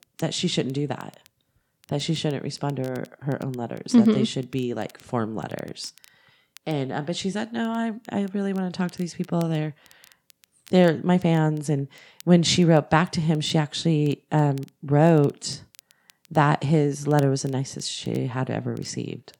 that she shouldn't do that, that she shouldn't respond to her, her own letters, mm-hmm. that they should be like form letters. And um, but she said, "No, I I really want to talk to these people there." They're my fans. And when she wrote back to him, she actually um, wrote that his letter was the nicest she had ever received.